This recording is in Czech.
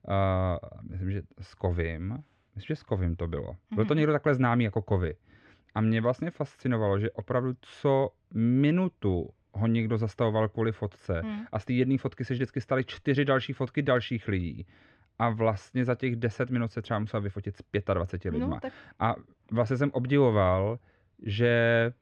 uh, myslím, že s Kovim. Myslím, že s Kovim to bylo. Byl mm-hmm. to někdo takhle známý, jako kovy. A mě vlastně fascinovalo, že opravdu co minutu ho někdo zastavoval kvůli fotce. Mm. A z té jedné fotky se vždycky staly čtyři další fotky dalších lidí. A vlastně za těch 10 minut se třeba musel vyfotit s 25 no, lidmi. Tak... A vlastně jsem obdivoval, že